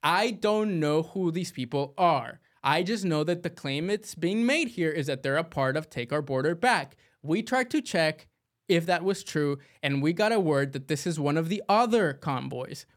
I don't know who these people are I just know that the claim it's being made here is that they're a part of take our border back we tried to check if that was true and we got a word that this is one of the other convoys